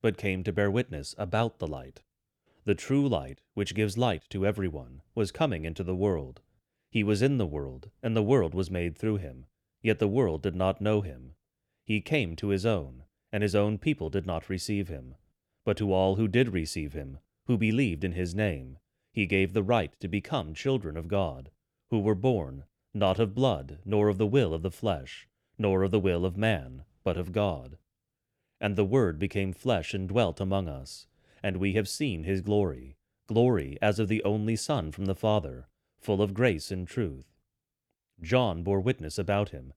but came to bear witness about the light. The true light which gives light to everyone was coming into the world. He was in the world, and the world was made through him, yet the world did not know him. He came to his own, and his own people did not receive him. But to all who did receive him, who believed in his name, he gave the right to become children of God, who were born, not of blood, nor of the will of the flesh, nor of the will of man, but of God. And the Word became flesh and dwelt among us, and we have seen his glory, glory as of the only Son from the Father, full of grace and truth. John bore witness about him,